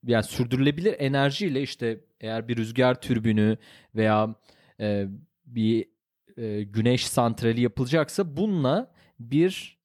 yani sürdürülebilir enerjiyle işte eğer bir rüzgar türbünü veya bir güneş santrali yapılacaksa bununla bir